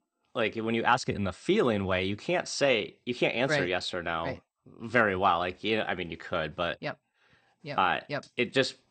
like when you ask it in the feeling way, you can't say you can't answer right. yes or no. Right very well like you know, i mean you could but yep. Yep. Uh, yep it just